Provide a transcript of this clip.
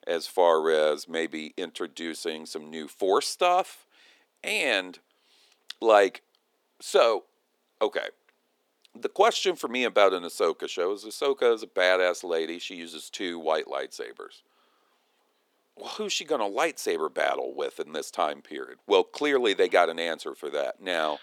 As far as maybe introducing some new force stuff. And like, so, okay. The question for me about an Ahsoka show is Ahsoka is a badass lady. She uses two white lightsabers. Well, who's she gonna lightsaber battle with in this time period? Well, clearly they got an answer for that. Now,